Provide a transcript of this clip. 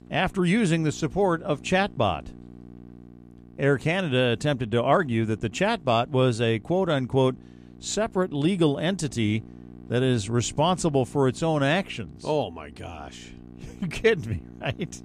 after using the support of chatbot. Air Canada attempted to argue that the chatbot was a quote unquote separate legal entity that is responsible for its own actions. Oh my gosh. You kidding me, right?